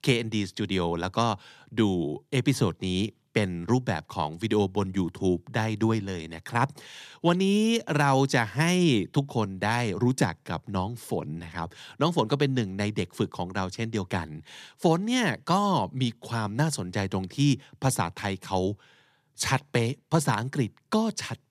KND Studio แล้วก็ดูเอพิโซดนี้เป็นรูปแบบของวิดีโอบน YouTube ได้ด้วยเลยนะครับวันนี้เราจะให้ทุกคนได้รู้จักกับน้องฝนนะครับน้องฝนก็เป็นหนึ่งในเด็กฝึกของเราเช่นเดียวกันฝนเนี่ยก็มีความน่าสนใจตรงที่ภาษาษไทยเขาชัดเป๊ะภาษาอังกฤษก็ชัดเ